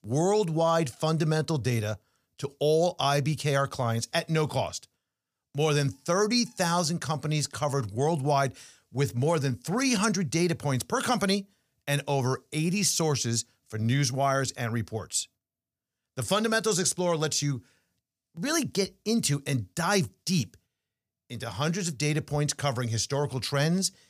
worldwide fundamental data to all IBKR clients at no cost. More than 30,000 companies covered worldwide with more than 300 data points per company and over 80 sources for news wires and reports. The Fundamentals Explorer lets you really get into and dive deep. Into hundreds of data points covering historical trends,